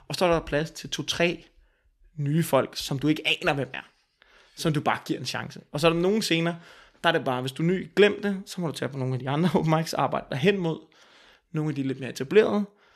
og så er der plads til to-tre nye folk, som du ikke aner, hvem er, som du bare giver en chance. Og så er der nogle senere, der er det bare, hvis du er ny, glemte, så må du tage på nogle af de andre open arbejde der hen mod, nogle af de lidt mere etablerede,